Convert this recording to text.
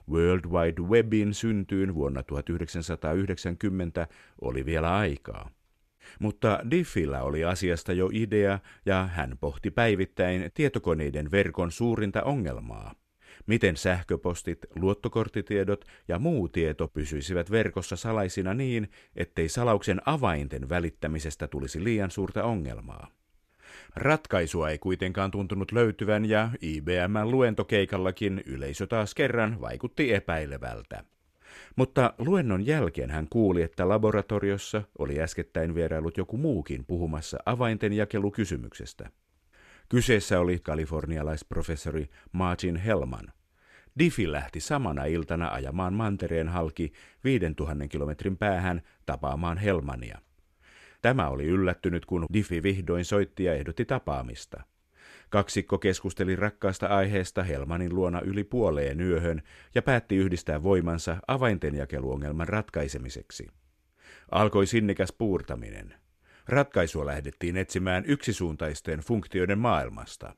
World Wide Webin syntyyn vuonna 1990 oli vielä aikaa. Mutta Difillä oli asiasta jo idea ja hän pohti päivittäin tietokoneiden verkon suurinta ongelmaa. Miten sähköpostit, luottokorttitiedot ja muu tieto pysyisivät verkossa salaisina niin, ettei salauksen avainten välittämisestä tulisi liian suurta ongelmaa. Ratkaisua ei kuitenkaan tuntunut löytyvän ja IBM-luentokeikallakin yleisö taas kerran vaikutti epäilevältä mutta luennon jälkeen hän kuuli, että laboratoriossa oli äskettäin vierailut joku muukin puhumassa avainten jakelukysymyksestä. Kyseessä oli kalifornialaisprofessori Martin Helman. Diffi lähti samana iltana ajamaan mantereen halki 5000 kilometrin päähän tapaamaan Helmania. Tämä oli yllättynyt, kun Diffi vihdoin soitti ja ehdotti tapaamista. Kaksikko keskusteli rakkaasta aiheesta Helmanin luona yli puoleen yöhön ja päätti yhdistää voimansa avaintenjakeluongelman ratkaisemiseksi. Alkoi sinnikäs puurtaminen. Ratkaisua lähdettiin etsimään yksisuuntaisten funktioiden maailmasta.